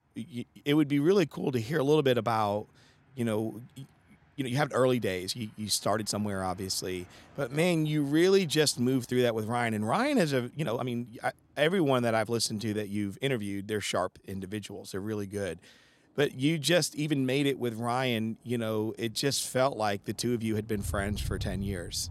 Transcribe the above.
it would be really cool to hear a little bit about you know you know you had early days you, you started somewhere obviously but man you really just moved through that with ryan and ryan is a you know i mean everyone that i've listened to that you've interviewed they're sharp individuals they're really good but you just even made it with ryan you know it just felt like the two of you had been friends for 10 years